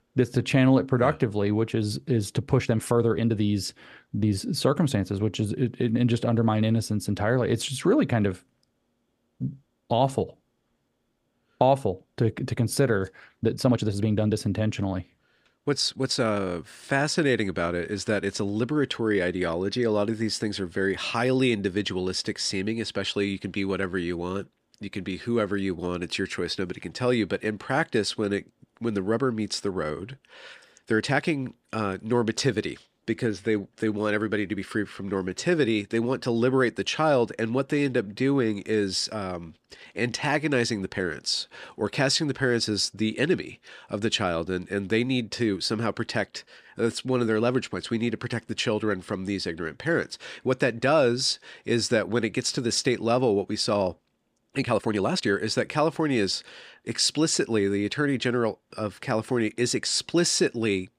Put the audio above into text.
This to channel it productively, which is is to push them further into these, these circumstances, which is and it, it, it just undermine innocence entirely. It's just really kind of awful, awful to, to consider that so much of this is being done this intentionally what's, what's uh, fascinating about it is that it's a liberatory ideology a lot of these things are very highly individualistic seeming especially you can be whatever you want you can be whoever you want it's your choice nobody can tell you but in practice when it when the rubber meets the road they're attacking uh, normativity because they, they want everybody to be free from normativity. They want to liberate the child. And what they end up doing is um, antagonizing the parents or casting the parents as the enemy of the child. And, and they need to somehow protect, that's one of their leverage points. We need to protect the children from these ignorant parents. What that does is that when it gets to the state level, what we saw in California last year is that California is explicitly the attorney general of california is explicitly